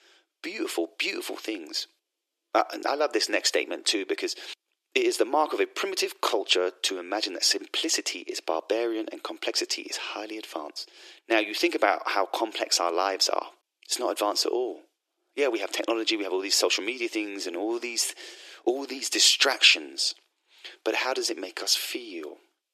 Beautiful, beautiful things. I, and I love this next statement, too, because it is the mark of a primitive culture to imagine that simplicity is barbarian and complexity is highly advanced. Now, you think about how complex our lives are. It's not advanced at all. Yeah, we have technology, we have all these social media things and all these, all these distractions, but how does it make us feel?